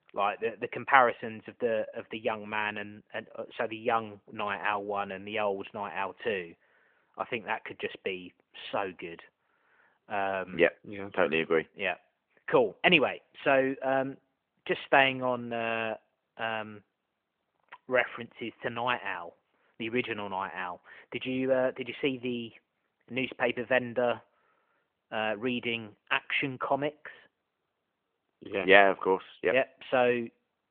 like the, the comparisons of the of the young man and, and uh, so the young night owl 1 and the old night owl 2 i think that could just be so good um yeah, yeah totally agree yeah cool anyway so um just staying on uh, um, references to night owl the original night owl did you uh, did you see the newspaper vendor uh reading action comics yeah yeah of course yep, yep. so